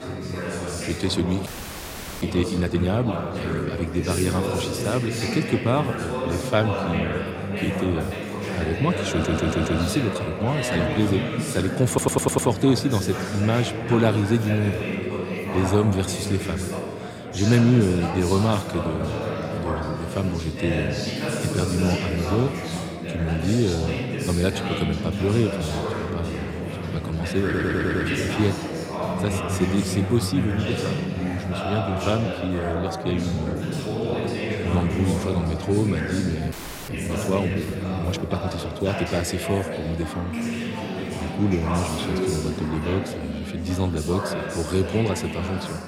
J'étais celui qui était inatteignable, avec des barrières infranchissables, et quelque part, les femmes qui, qui étaient avec moi, qui choisissaient d'être avec moi, ça leur plaisait. Ça les confortait aussi dans cette image polarisée du monde, les hommes versus les femmes. J'ai même eu euh, des remarques de, de, de femmes dont j'étais euh, éperdument amoureux, qui m'ont dit, euh, non mais là tu peux quand même pas pleurer, enfin, tu vas pas, tu vas pas commencer à faire ta fillette. Ça, c'est, des, c'est aussi venu de femmes, où je me souviens d'une femme qui, euh, lorsqu'il y a eu une... Une embrouille une fois dans le métro m'a dit Mais, mais toi, on peut moi je ne peux pas compter sur toi, tu n'es pas assez fort pour me défendre. Du coup, le lendemain, je me suis inscrit dans un club de boxe j'ai fait 10 ans de la boxe pour répondre à cette injonction.